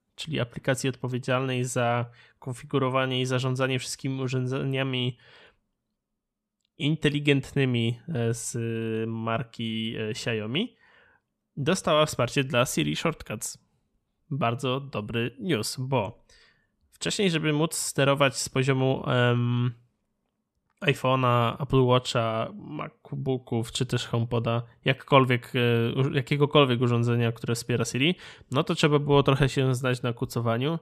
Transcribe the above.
Czyli aplikacji odpowiedzialnej za konfigurowanie i zarządzanie wszystkimi urządzeniami inteligentnymi z marki Xiaomi dostała wsparcie dla Siri Shortcuts. Bardzo dobry news, bo wcześniej, żeby móc sterować z poziomu um, iPhone'a, Apple Watcha, MacBooków czy też homepoda, jakiegokolwiek urządzenia, które wspiera Siri, no to trzeba było trochę się znać na kucowaniu